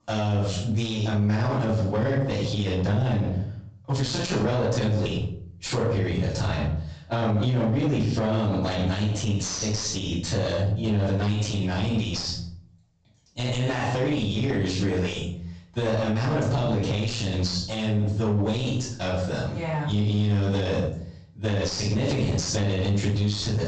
of the amount of work that he had done over such a relatively short period of time um, you know, really from like 1960 to, you know, the 1990s, in, in that 30 years, really, the amount of publications and the weight of them, yeah. you, you know, the, the significance that it introduced to the